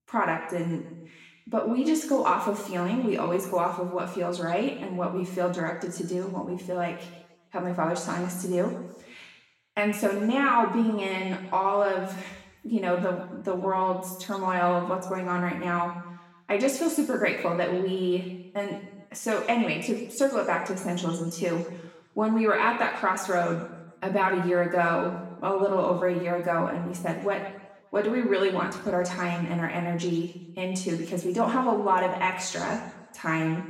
product and but we just go off of feeling we always go off of what feels right and what we feel directed to do and what we feel like heavenly father's telling us to do and so now being in all of you know the the world's turmoil of what's going on right now i just feel super grateful that we and so anyway to circle it back to essentialism too when we were at that crossroad about a year ago a little over a year ago and we said what what do we really want to put our time and our energy into because we don't have a lot of extra time.